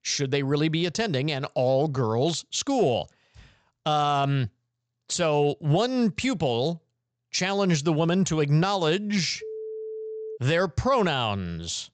Should they really be attending an all girls school? Um, so one pupil challenged the woman to acknowledge their pronouns